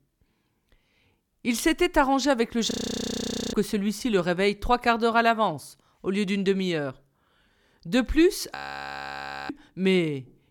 Il s'était arrangé avec le jeune que celui-ci le réveille trois quarts d'heure à l'avance, au lieu d'une demi-heure. De plus, perdus, mais